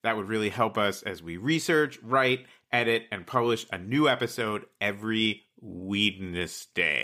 that would really help us as we research, write, edit, and publish a new episode every Weedness